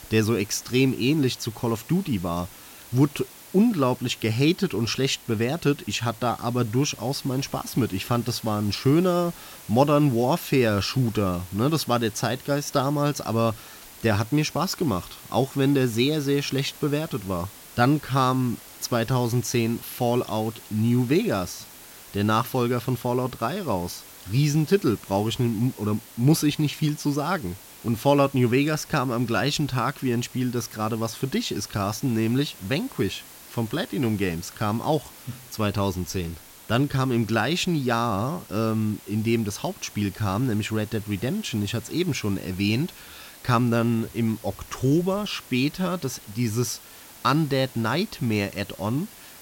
der so extrem ähnlich zu Call of Duty war. Wurde unglaublich gehatet und schlecht bewertet. Ich hatte da aber durchaus meinen Spaß mit. Ich fand, das war ein schöner Modern Warfare Shooter. Das war der Zeitgeist damals, aber der hat mir Spaß gemacht. Auch wenn der sehr, sehr schlecht bewertet war. Dann kam 2010 Fallout New Vegas. Der Nachfolger von Fallout 3 raus. Riesentitel. Brauche ich nicht, oder muss ich nicht viel zu sagen. Und Fallout New Vegas kam am gleichen Tag wie ein Spiel, das gerade was für dich ist, Carsten, nämlich Vanquish von Platinum Games kam auch 2010. Dann kam im gleichen Jahr, ähm, in dem das Hauptspiel kam, nämlich Red Dead Redemption, ich hatte es eben schon erwähnt, kam dann im Oktober später das, dieses Undead Nightmare Add-on,